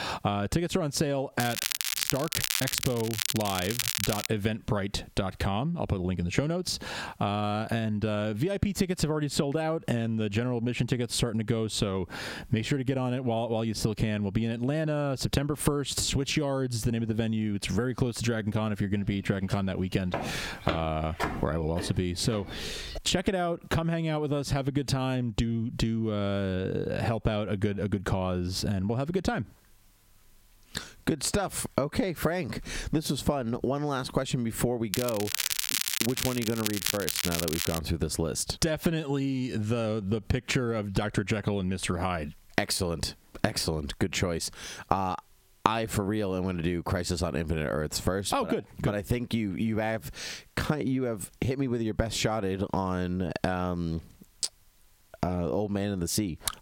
tickets are on sale at starkexpolive.eventbrite.com. I'll put a link in the show notes. Uh, and uh, VIP tickets have already sold out, and the general admission tickets are starting to go. So, Make sure to get on it while, while you still can. We'll be in Atlanta September first. Switchyards, is the name of the venue. It's very close to Dragon Con if you're going to be at Dragon Con that weekend, uh, where I will also be. So check it out. Come hang out with us. Have a good time. Do do uh, help out a good a good cause and we'll have a good time. Good stuff. Okay, Frank. This was fun. One last question before we go. Which one are you gonna read first now that we've gone through this list? Definitely the the picture of Dr. Jekyll and Mr. Hyde. Excellent, excellent, good choice. uh I for real. I'm going to do Crisis on Infinite Earths first. Oh, but good, I, good. But I think you you have kind of, you have hit me with your best shot on um uh Old Man in the Sea.